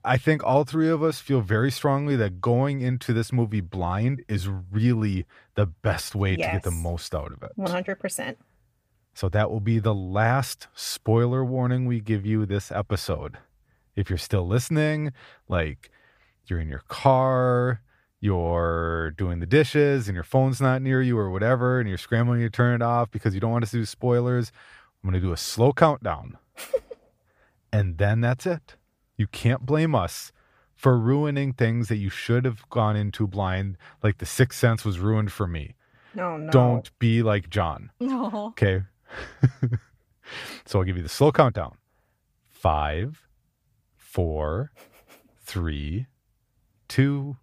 I think all three of us feel very strongly that going into this movie blind is really the best way yes. to get the most out of it. 100%. So that will be the last spoiler warning we give you this episode. If you're still listening, like you're in your car, you're doing the dishes, and your phone's not near you or whatever, and you're scrambling to turn it off because you don't want to see the spoilers, I'm going to do a slow countdown. and then that's it. You can't blame us for ruining things that you should have gone into blind, like the sixth sense was ruined for me. No, oh, no. Don't be like John. No. Oh. Okay. so I'll give you the slow countdown five, four, three, two,